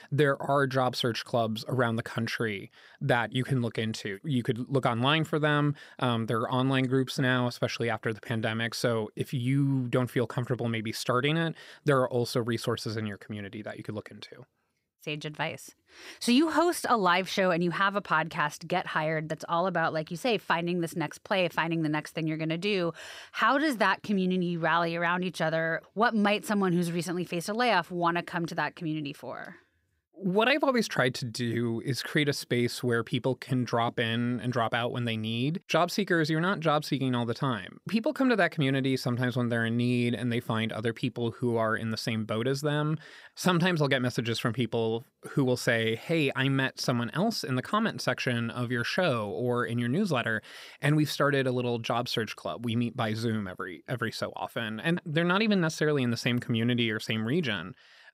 there are job search clubs around the country that you can look into. You could look online for them. Um, there are online groups now, especially after the pandemic. So, if you don't feel comfortable maybe starting it, there are also resources in your community that you could look into. Sage advice so you host a live show and you have a podcast get hired that's all about like you say finding this next play finding the next thing you're gonna do how does that community rally around each other what might someone who's recently faced a layoff want to come to that community for what i've always tried to do is create a space where people can drop in and drop out when they need job seekers you're not job seeking all the time people come to that community sometimes when they're in need and they find other people who are in the same boat as them sometimes i'll get messages from people who will say hey i met someone else in the comment section of your show or in your newsletter and we've started a little job search club we meet by zoom every every so often and they're not even necessarily in the same community or same region